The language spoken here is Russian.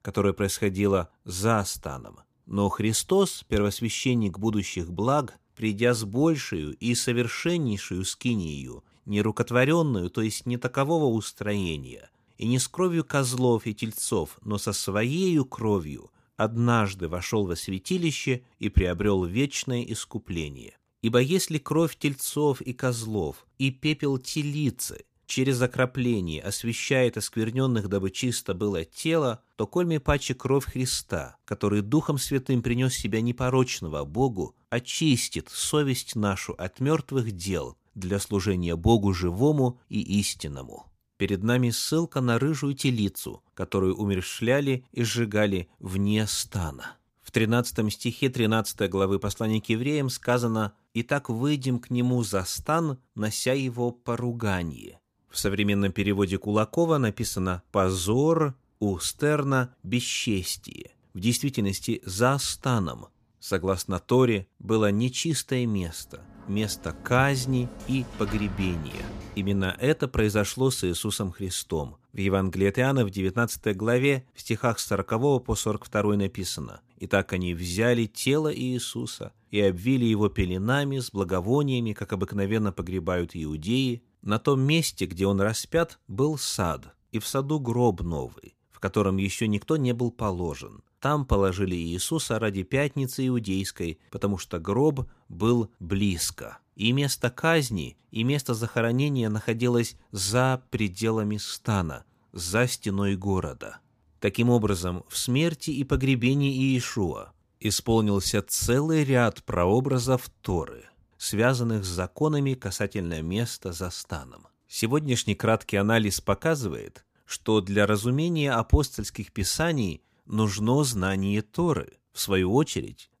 которое происходило за станом. Но Христос, первосвященник будущих благ, придя с большую и совершеннейшую скинию, нерукотворенную, то есть не такового устроения, и не с кровью козлов и тельцов, но со своей кровью, однажды вошел во святилище и приобрел вечное искупление. Ибо если кровь тельцов и козлов и пепел телицы – через окропление освещает оскверненных, дабы чисто было тело, то кольми паче кровь Христа, который Духом Святым принес себя непорочного Богу, очистит совесть нашу от мертвых дел для служения Богу живому и истинному. Перед нами ссылка на рыжую телицу, которую умершляли и сжигали вне стана. В 13 стихе 13 главы послания к евреям сказано «Итак, выйдем к нему за стан, нося его поругание». В современном переводе Кулакова написано «позор, устерна, бесчестие». В действительности, за Станом, согласно Торе, было нечистое место, место казни и погребения. Именно это произошло с Иисусом Христом. В Евангелии Теана в 19 главе, в стихах 40 по 42 написано «Итак они взяли тело Иисуса и обвили его пеленами с благовониями, как обыкновенно погребают иудеи». На том месте, где он распят, был сад, и в саду гроб новый, в котором еще никто не был положен. Там положили Иисуса ради пятницы иудейской, потому что гроб был близко. И место казни, и место захоронения находилось за пределами стана, за стеной города. Таким образом, в смерти и погребении Иешуа исполнился целый ряд прообразов Торы – связанных с законами касательно места за Станом. Сегодняшний краткий анализ показывает, что для разумения апостольских писаний нужно знание Торы. В свою очередь,